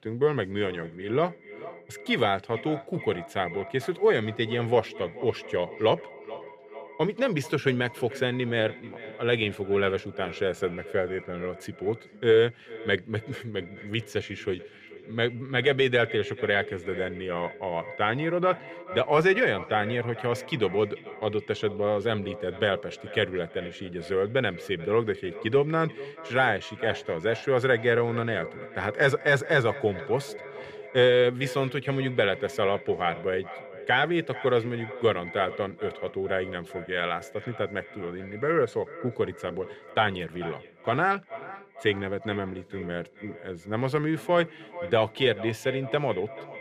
meg műanyag villa, az kiváltható kukoricából készült, olyan, mint egy ilyen vastag ostya lap, amit nem biztos, hogy meg fogsz enni, mert a legényfogó leves után se eszed meg feltétlenül a cipót, hmm. ö, meg, meg, meg vicces is, hogy... Meg, meg ebédeltél, és akkor elkezded enni a, a tányérodat. De az egy olyan tányér, hogyha azt kidobod, adott esetben az említett Belpesti kerületen is így a zöldbe, nem szép dolog, de ha egy kidobnád, és ráesik este az eső, az reggelre onnan eltűnik. Tehát ez, ez ez a komposzt, viszont, hogyha mondjuk beleteszel a pohárba egy kávét, akkor az mondjuk garantáltan 5-6 óráig nem fogja elásztatni, tehát meg tudod inni belőle. Szóval kukoricából tányérvilla kanál. Nevet nem említünk, mert ez nem az a műfaj, de a kérdés szerintem adott,